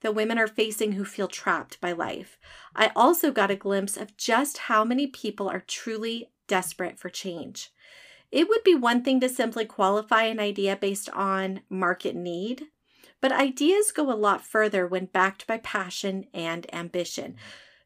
women are facing who feel trapped by life. I also got a glimpse of just how many people are truly desperate for change. It would be one thing to simply qualify an idea based on market need, but ideas go a lot further when backed by passion and ambition.